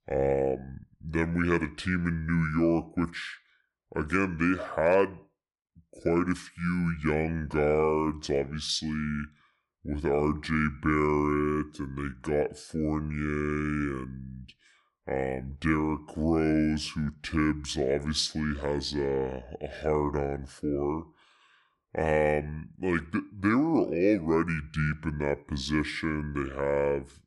um, then we had a team in new york which again they had quite a few young guards obviously with rj barrett and they got fournier and um, derek rose who tibbs obviously has a, a hard on for um, like th- they were already deep in that position. They have